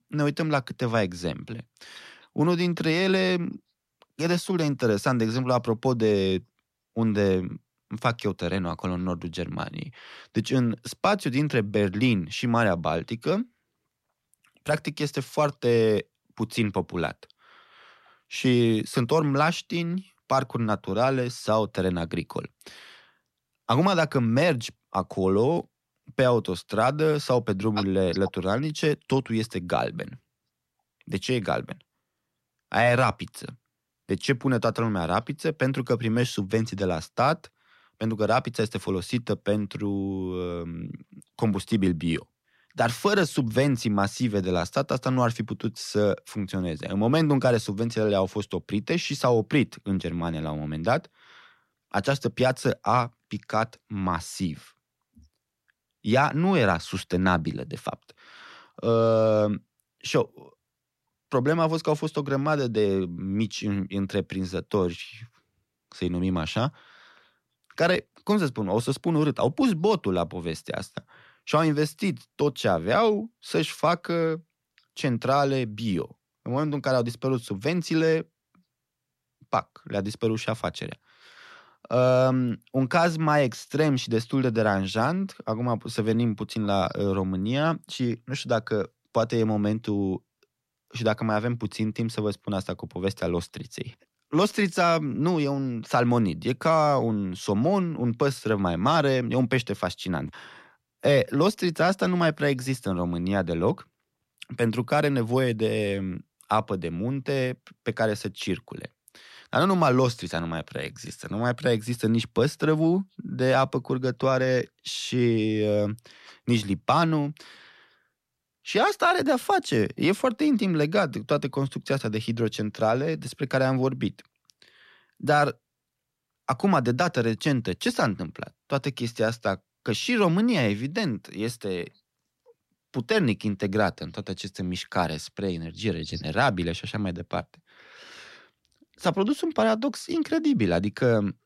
ne uităm la câteva exemple unul dintre ele e destul de interesant, de exemplu apropo de unde fac eu terenul acolo în nordul Germaniei. deci în spațiul dintre Berlin și Marea Baltică practic este foarte puțin populat și sunt ori mlaștini parcuri naturale sau teren agricol. Acum, dacă mergi acolo, pe autostradă sau pe drumurile lăturalnice, totul este galben. De ce e galben? Aia e rapiță. De ce pune toată lumea rapiță? Pentru că primești subvenții de la stat, pentru că rapița este folosită pentru um, combustibil bio dar fără subvenții masive de la stat asta nu ar fi putut să funcționeze în momentul în care subvențiile le-au fost oprite și s-au oprit în Germania la un moment dat această piață a picat masiv ea nu era sustenabilă de fapt uh, problema a fost că au fost o grămadă de mici întreprinzători să-i numim așa care, cum să spun o să spun urât, au pus botul la povestea asta și au investit tot ce aveau să-și facă centrale bio. În momentul în care au dispărut subvențiile, pac, le-a dispărut și afacerea. Un caz mai extrem și destul de deranjant, acum să venim puțin la România, și nu știu dacă poate e momentul și dacă mai avem puțin timp să vă spun asta cu povestea lostriței Lostrița nu e un salmonid, e ca un somon, un păstrăv mai mare, e un pește fascinant. E, lostrița asta nu mai prea există în România deloc, pentru care are nevoie de apă de munte pe care să circule. Dar nu numai lostrița nu mai prea există, nu mai prea există nici păstrăvu de apă curgătoare și uh, nici lipanu. Și asta are de-a face. E foarte intim legat cu toate construcția asta de hidrocentrale despre care am vorbit. Dar acum, de dată recentă, ce s-a întâmplat? Toată chestia asta că și România, evident, este puternic integrată în toate aceste mișcare spre energie regenerabile și așa mai departe, s-a produs un paradox incredibil. Adică